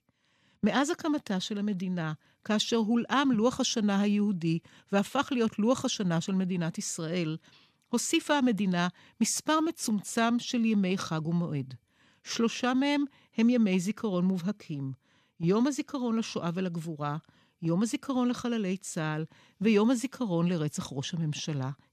מאז הקמתה של המדינה, כאשר הולאם לוח השנה היהודי, והפך להיות לוח השנה של מדינת ישראל, הוסיפה המדינה מספר מצומצם של ימי חג ומועד. שלושה מהם הם ימי זיכרון מובהקים. יום הזיכרון לשואה ולגבורה, יום הזיכרון לחללי צה"ל ויום הזיכרון לרצח ראש הממשלה